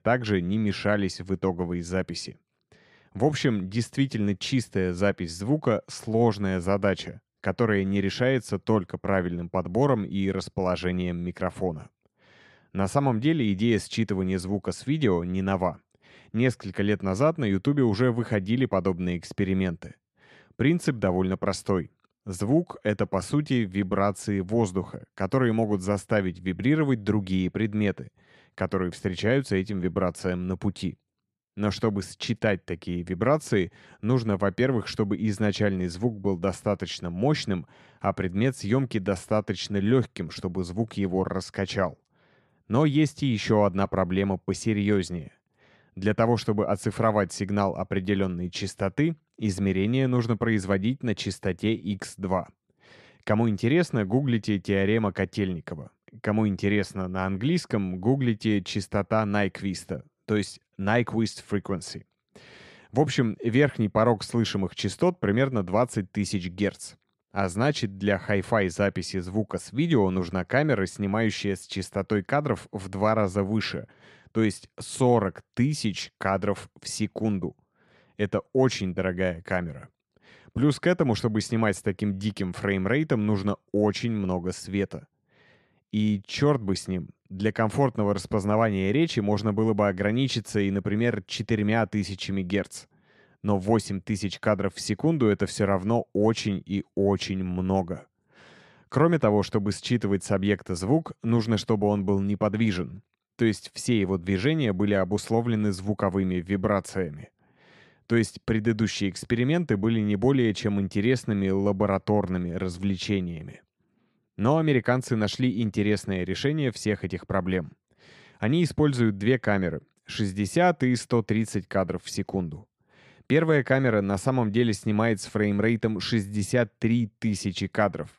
также не мешались в итоговой записи. В общем, действительно чистая запись звука ⁇ сложная задача, которая не решается только правильным подбором и расположением микрофона. На самом деле идея считывания звука с видео не нова. Несколько лет назад на Ютубе уже выходили подобные эксперименты. Принцип довольно простой. Звук ⁇ это по сути вибрации воздуха, которые могут заставить вибрировать другие предметы, которые встречаются этим вибрациям на пути. Но чтобы считать такие вибрации, нужно, во-первых, чтобы изначальный звук был достаточно мощным, а предмет съемки достаточно легким, чтобы звук его раскачал. Но есть и еще одна проблема посерьезнее. Для того, чтобы оцифровать сигнал определенной частоты, измерение нужно производить на частоте x2. Кому интересно, гуглите теорема Котельникова. Кому интересно на английском, гуглите частота Найквиста то есть Nyquist Frequency. В общем, верхний порог слышимых частот примерно 20 тысяч Гц. А значит, для хай-фай записи звука с видео нужна камера, снимающая с частотой кадров в два раза выше, то есть 40 тысяч кадров в секунду. Это очень дорогая камера. Плюс к этому, чтобы снимать с таким диким фреймрейтом, нужно очень много света. И черт бы с ним, для комфортного распознавания речи можно было бы ограничиться и, например, тысячами Гц. Но 8000 кадров в секунду это все равно очень и очень много. Кроме того, чтобы считывать с объекта звук, нужно, чтобы он был неподвижен. То есть все его движения были обусловлены звуковыми вибрациями. То есть предыдущие эксперименты были не более чем интересными лабораторными развлечениями. Но американцы нашли интересное решение всех этих проблем. Они используют две камеры 60 и 130 кадров в секунду. Первая камера на самом деле снимает с фреймрейтом 63 тысячи кадров.